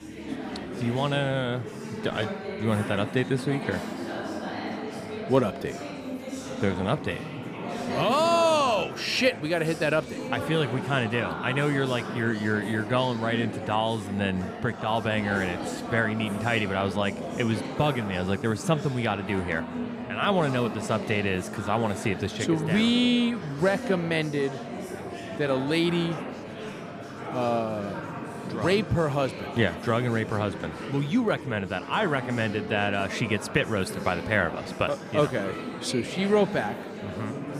Do you want to, do, do you want to hit that update this week or? What update? There's an update. Yeah. Oh shit. We got to hit that update. I feel like we kind of do. I know you're like, you're, you're, you're going right into dolls and then brick doll banger and it's very neat and tidy, but I was like, it was bugging me. I was like, there was something we got to do here. And I want to know what this update is, because I want to see if this chick so is down. So we recommended that a lady uh drug. rape her husband. Yeah, drug and rape her husband. Well, you recommended that. I recommended that uh she get spit roasted by the pair of us. But you uh, okay, know. so she wrote back. Mm-hmm.